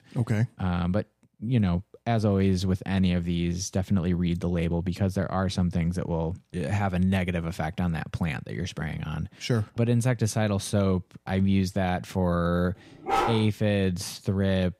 okay um, but you know As always, with any of these, definitely read the label because there are some things that will have a negative effect on that plant that you're spraying on. Sure. But insecticidal soap, I've used that for aphids,